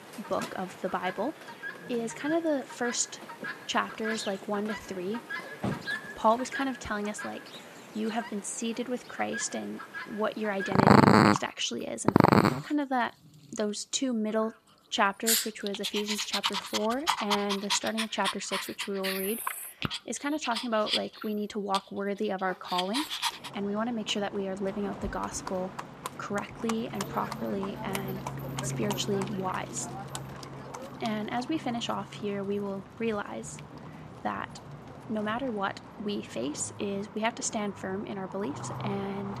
book of the bible is kind of the first chapters like 1 to 3 paul was kind of telling us like you have been seated with christ and what your identity in christ actually is and kind of that those two middle chapters which was ephesians chapter 4 and the starting of chapter 6 which we will read it's kind of talking about like we need to walk worthy of our calling and we want to make sure that we are living out the gospel correctly and properly and spiritually wise. And as we finish off here, we will realize that no matter what we face is we have to stand firm in our beliefs and